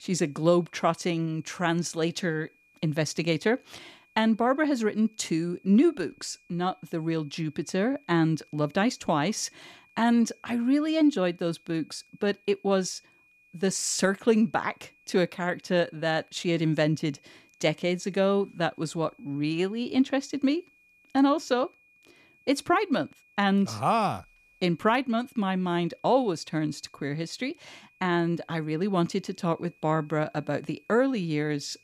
she's a globetrotting translator investigator, and Barbara has written two new books: "Not the Real Jupiter" and "Love Dies Twice." And I really enjoyed those books, but it was the circling back to a character that she had invented decades ago that was what really interested me. And also, it's Pride Month, and. Aha in pride month my mind always turns to queer history and i really wanted to talk with barbara about the early years